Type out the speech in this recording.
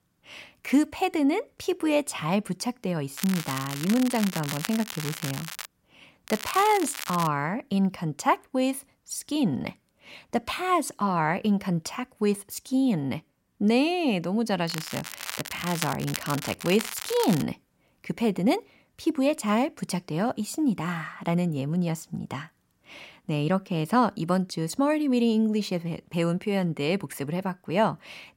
그 패드는 피부에 잘 부착되어 있습니다. 이 문장도 한번 생각해 보세요. The pads are in contact with skin. The pads are in contact with skin. 네, 너무 잘하셨어요. The pads are in contact with skin. 그 패드는 피부에 잘 부착되어 있습니다. 라는 예문이었습니다. 네, 이렇게 해서 이번 주 Smarty Reading English에 배운 표현들 복습을 해봤고요.